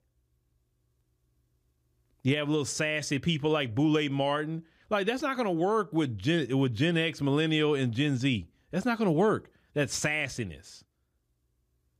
You have a little sassy people like Boule Martin. Like, that's not going to work with Gen, with Gen X, Millennial, and Gen Z. That's not going to work, that sassiness.